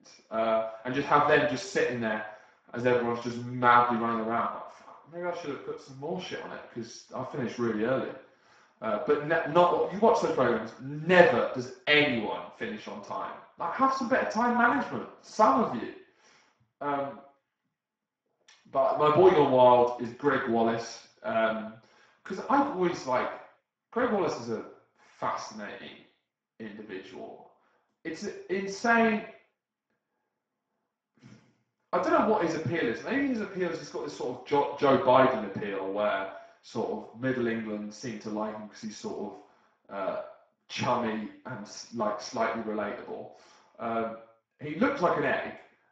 uh, and just have them just sit in there, as everyone's just madly running around. Like fuck, maybe I should have put some more shit on it because I finished really early. Uh, but ne- not what you watch those programs. Never does anyone finish on time. Like have some better time management, some of you. Um, but my boy gone wild is Greg Wallace, because um, I've always like Greg Wallace is a. Fascinating individual, it's insane. I don't know what his appeal is. Maybe his appeal is he's got this sort of Joe Biden appeal where sort of middle England seem to like him because he's sort of uh, chummy and s- like slightly relatable. Um, he looks like an egg